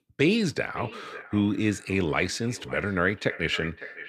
Baysdow, who is a licensed veterinary technician.